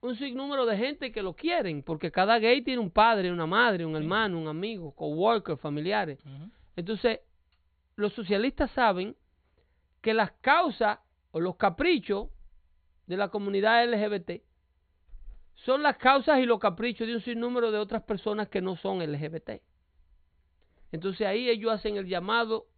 un sinnúmero de gente que lo quieren, porque cada gay tiene un padre, una madre, un sí. hermano, un amigo, coworker familiares. Uh-huh. Entonces, los socialistas saben que las causas o los caprichos de la comunidad LGBT son las causas y los caprichos de un sinnúmero de otras personas que no son LGBT. Entonces ahí ellos hacen el llamado